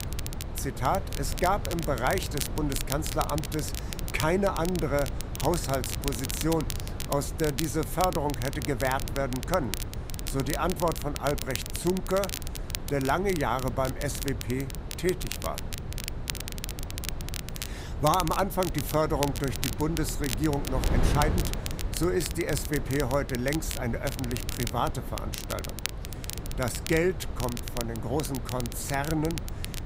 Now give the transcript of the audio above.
Zitat, es gab im Bereich des Bundeskanzleramtes keine andere Haushaltsposition, aus der diese Förderung hätte gewährt werden können, so die Antwort von Albrecht Zunker, der lange Jahre beim SWP tätig war. War am Anfang die Förderung durch die Bundesregierung noch entscheidend, so ist die SWP heute längst eine öffentlich-private Veranstaltung. Das Geld kommt von den großen Konzernen,